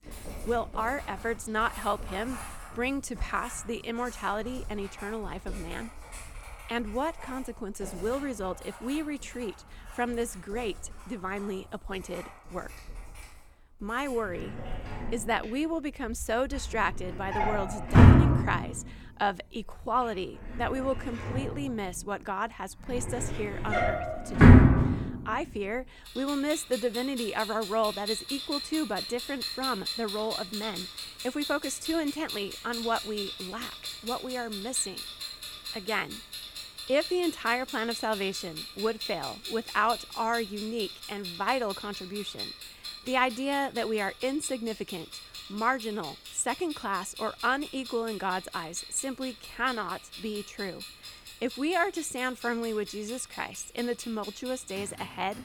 Will our efforts not help him bring to pass the immortality and eternal life of man? And what consequences will result if we retreat from this great, divinely appointed work? My worry is that we will become so distracted by the world's deafening cries of equality that we will completely miss what God has placed us here on earth to do. I fear we will miss the divinity of our role that is equal to but different from the role of men if we focus too intently on what we lack, what we are missing. Again, if the entire plan of salvation would fail without our unique and vital contribution, the idea that we are insignificant, marginal, second class, or unequal in God's eyes simply cannot be true. If we are to stand firmly with Jesus Christ in the tumultuous days ahead,